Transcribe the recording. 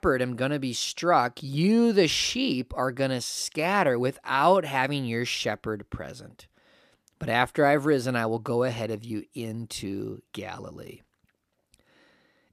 am going to be struck, you, the sheep, are going to scatter without having your shepherd present. But after I've risen, I will go ahead of you into Galilee.